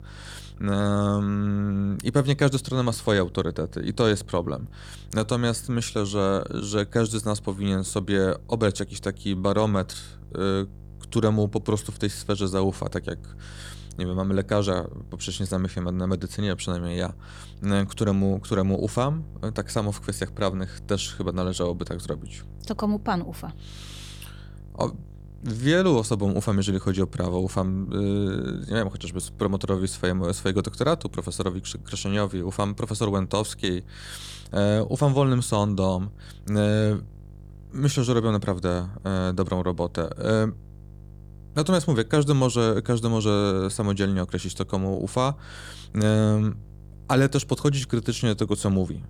I pewnie każda strona ma swoje autorytety i to jest problem. Natomiast myślę, że, że każdy z nas powinien sobie obrać jakiś taki barometr, któremu po prostu w tej sferze zaufa. Tak jak, nie wiem, mamy lekarza, poprzednio zamykam na medycynie, a przynajmniej ja, któremu, któremu ufam. Tak samo w kwestiach prawnych też chyba należałoby tak zrobić. To komu pan ufa? O, wielu osobom ufam, jeżeli chodzi o prawo. Ufam, nie wiem, chociażby promotorowi swojemu, swojego doktoratu, profesorowi Kreszeniowi, ufam profesor Łętowskiej, ufam wolnym sądom. Myślę, że robią naprawdę dobrą robotę. Natomiast mówię, każdy może, każdy może samodzielnie określić to, komu ufa, ale też podchodzić krytycznie do tego, co mówi.